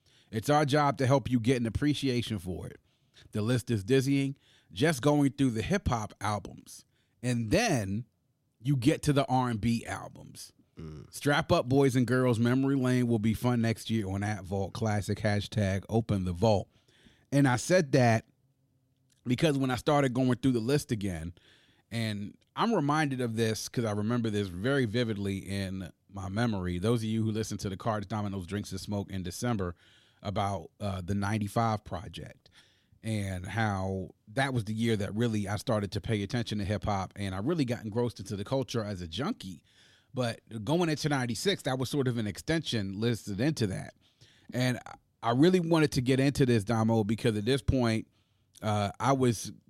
It's our job to help you get an appreciation for it. The list is dizzying. Just going through the hip hop albums, and then you get to the R and B albums. Mm. Strap up, boys and girls. Memory lane will be fun next year on At Vault Classic hashtag Open the Vault. And I said that. Because when I started going through the list again, and I'm reminded of this because I remember this very vividly in my memory. Those of you who listened to the Cards, Domino's, Drinks, and Smoke in December about uh, the 95 Project and how that was the year that really I started to pay attention to hip hop and I really got engrossed into the culture as a junkie. But going into 96, that was sort of an extension listed into that. And I really wanted to get into this Domo because at this point, uh I was